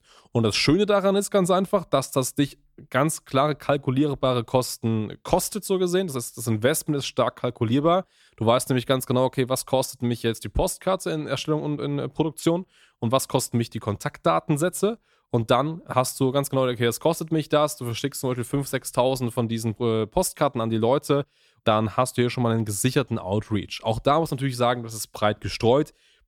Und das Schöne daran ist ganz einfach, dass das dich ganz klare kalkulierbare Kosten kostet, so gesehen. Das, heißt, das Investment ist stark kalkulierbar. Du weißt nämlich ganz genau, okay, was kostet mich jetzt die Postkarte in Erstellung und in Produktion und was kosten mich die Kontaktdatensätze. Und dann hast du ganz genau, okay, es kostet mich das, du verschickst zum Beispiel 5000, 6000 von diesen Postkarten an die Leute, dann hast du hier schon mal einen gesicherten Outreach. Auch da muss man natürlich sagen, das ist breit gestreut.